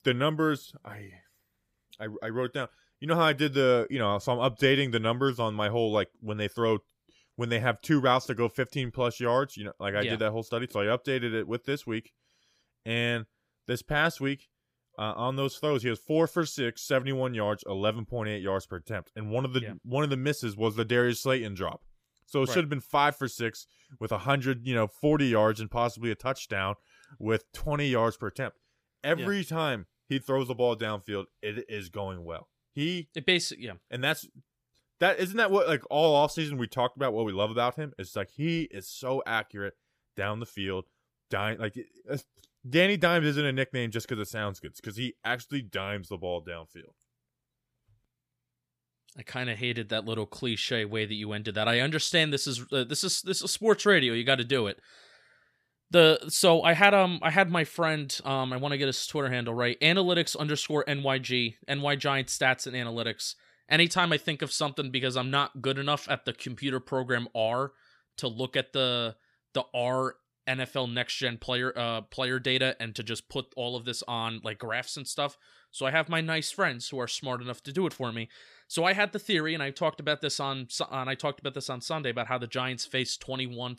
the numbers, I. I, I wrote it down, you know how I did the, you know, so I'm updating the numbers on my whole, like when they throw, when they have two routes to go 15 plus yards, you know, like I yeah. did that whole study. So I updated it with this week and this past week uh, on those throws, he has four for six, 71 yards, 11.8 yards per attempt. And one of the, yeah. one of the misses was the Darius Slayton drop. So it right. should have been five for six with a hundred, you know, 40 yards and possibly a touchdown with 20 yards per attempt. Every yeah. time. He throws the ball downfield. It is going well. He it basically, yeah, and that's that isn't that what like all offseason we talked about what we love about him. It's like he is so accurate down the field dying like Danny Dimes isn't a nickname just because it sounds good because he actually dimes the ball downfield. I kind of hated that little cliche way that you ended that. I understand this is uh, this is this is sports radio. You got to do it the so i had um i had my friend um i want to get his twitter handle right analytics underscore NYG, NY giant stats and analytics anytime i think of something because i'm not good enough at the computer program r to look at the the r nfl next gen player uh player data and to just put all of this on like graphs and stuff so I have my nice friends who are smart enough to do it for me. So I had the theory and I talked about this on and I talked about this on Sunday about how the Giants faced 21